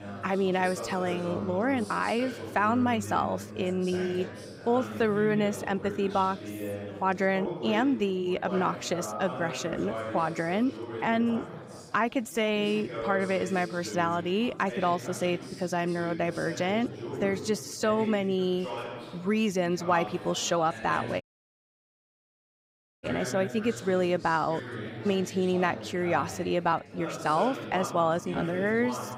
I mean, I was telling Lauren, I've found myself in the both the ruinous empathy box quadrant and the obnoxious aggression quadrant. And I could say part of it is my personality. I could also say it's because I'm neurodivergent. There's just so many reasons why people show up that way. And I so I think it's really about maintaining that curiosity about yourself as well as the mm-hmm. others